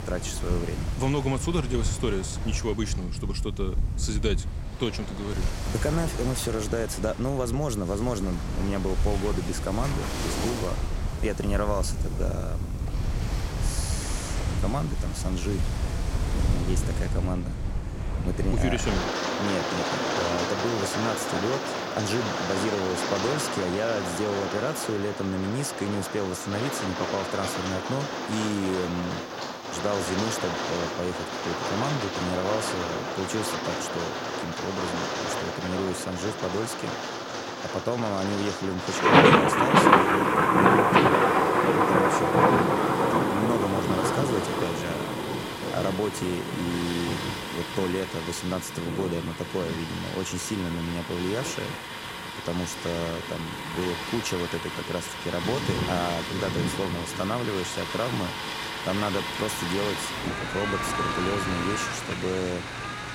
тратишь свое время. Во многом отсюда родилась история с «Ничего обычного», чтобы что-то созидать, то, о чем ты говоришь. Да, оно, оно все рождается, да. Ну, возможно, возможно, у меня было полгода без команды, без клуба. Я тренировался тогда с одной командой, там, с Анжи. Есть такая команда. Мы трени... У Ферисемина? Нет, нет, нет. Это был 2018 год, Анжи базировалась в Подольске, а я сделал операцию летом на Миниске, и не успел восстановиться, не попал в трансферное окно и ждал зимы, чтобы поехать в какую-то команду, тренировался, получился так, что каким-то образом, что я тренируюсь с Анжи в Подольске, а потом они уехали в Махачкалу, я остался, и вот был какой-то период, ну там вообще, как бы, это много можно рассказывать, опять же, о, о работе и вот то лето 2018 года, оно такое, видимо, очень сильно на меня повлиявшее, потому что там была куча вот этой как раз-таки работы, а когда ты условно восстанавливаешься от травмы, там надо просто делать, ну, как робот, скрупулезные вещи, чтобы